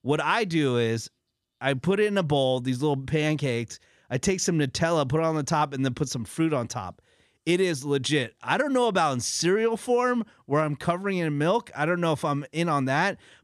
what i do is i put it in a bowl these little pancakes i take some nutella put it on the top and then put some fruit on top it is legit i don't know about in cereal form where i'm covering it in milk i don't know if i'm in on that